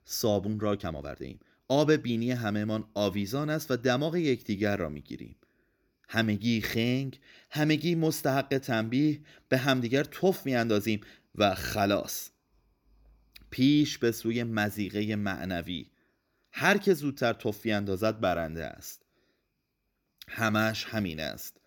صابون را کم آورده ایم آب بینی همهمان آویزان است و دماغ یکدیگر را میگیریم همگی خنگ همگی مستحق تنبیه به همدیگر تف میاندازیم و خلاص پیش به سوی مزیقه معنوی هر که زودتر توفی اندازد برنده است همش همین است